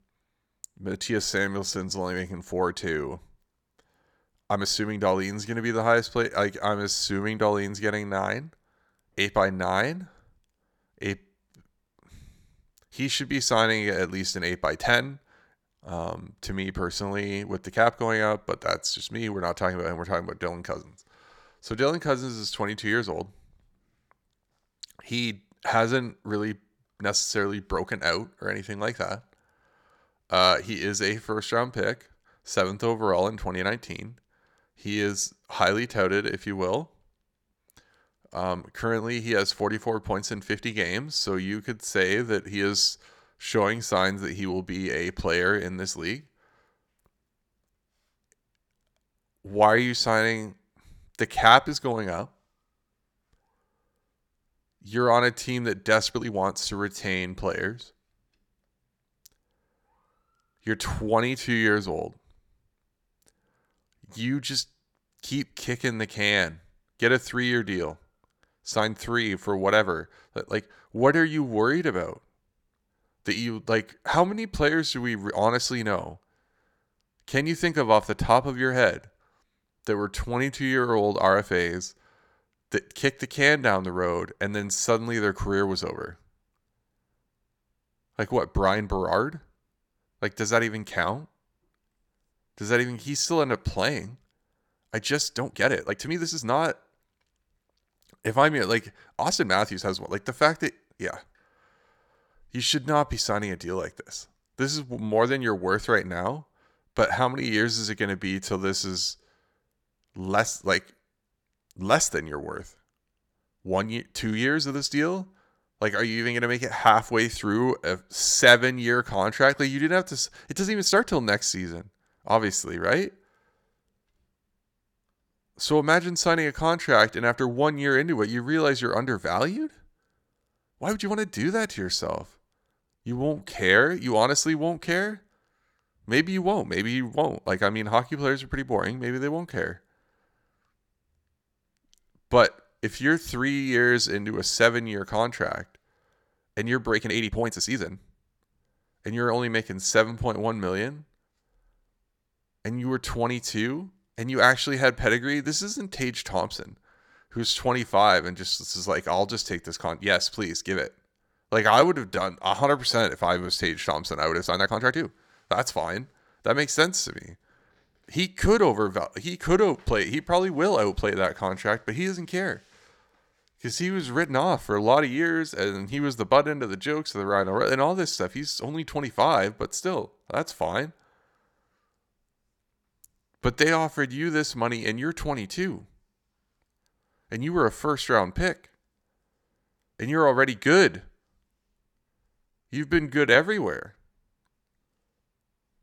mattia samuelson's only making 4-2 i'm assuming daleen's going to be the highest play. like i'm assuming daleen's getting 9 8 by 9 eight- he should be signing at least an 8 by 10 um, to me personally with the cap going up but that's just me we're not talking about him we're talking about Dylan Cousins so Dylan Cousins is 22 years old he hasn't really necessarily broken out or anything like that uh he is a first round pick 7th overall in 2019 he is highly touted if you will um currently he has 44 points in 50 games so you could say that he is Showing signs that he will be a player in this league. Why are you signing? The cap is going up. You're on a team that desperately wants to retain players. You're 22 years old. You just keep kicking the can. Get a three year deal, sign three for whatever. Like, what are you worried about? That you like how many players do we honestly know can you think of off the top of your head there were 22 year old rfas that kicked the can down the road and then suddenly their career was over like what brian Berard? like does that even count does that even He still end up playing i just don't get it like to me this is not if i mean like austin matthews has what like the fact that yeah You should not be signing a deal like this. This is more than you're worth right now. But how many years is it going to be till this is less, like less than you're worth? One year, two years of this deal? Like, are you even going to make it halfway through a seven year contract? Like, you didn't have to, it doesn't even start till next season, obviously, right? So imagine signing a contract and after one year into it, you realize you're undervalued. Why would you want to do that to yourself? You won't care. You honestly won't care? Maybe you won't. Maybe you won't. Like I mean, hockey players are pretty boring. Maybe they won't care. But if you're 3 years into a 7-year contract and you're breaking 80 points a season and you're only making 7.1 million and you were 22 and you actually had pedigree, this isn't Tage Thompson. Who's 25 and just this is like, I'll just take this contract. Yes, please give it. Like, I would have done 100% if I was Tate Thompson, I would have signed that contract too. That's fine. That makes sense to me. He could over, he could outplay, he probably will outplay that contract, but he doesn't care because he was written off for a lot of years and he was the butt end of the jokes of the rhino and all this stuff. He's only 25, but still, that's fine. But they offered you this money and you're 22. And you were a first-round pick, and you're already good. You've been good everywhere.